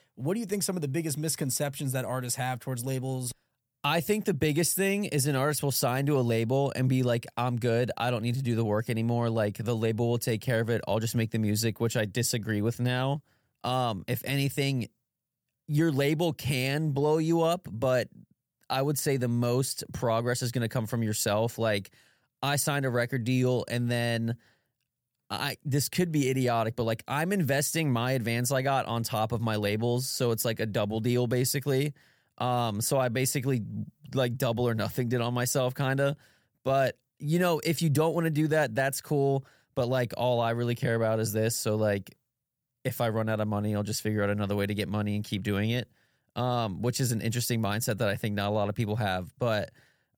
what do you think some of the biggest misconceptions that artists have towards labels I think the biggest thing is an artist will sign to a label and be like, I'm good. I don't need to do the work anymore. Like the label will take care of it. I'll just make the music, which I disagree with now. Um, if anything, your label can blow you up, but I would say the most progress is gonna come from yourself. Like I signed a record deal and then I this could be idiotic, but like I'm investing my advance I got on top of my labels, so it's like a double deal basically. Um so I basically like double or nothing did on myself kind of but you know if you don't want to do that that's cool but like all I really care about is this so like if I run out of money I'll just figure out another way to get money and keep doing it um which is an interesting mindset that I think not a lot of people have but